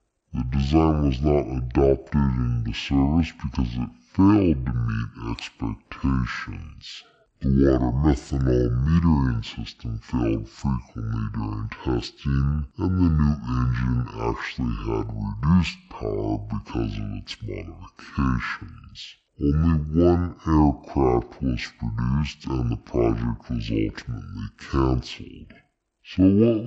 The design was not adopted into service because it failed to meet expectations. The water methanol metering system failed frequently during testing, and the new engine actually had reduced power because of its modifications. Only one aircraft was produced, and the project was ultimately cancelled. So, what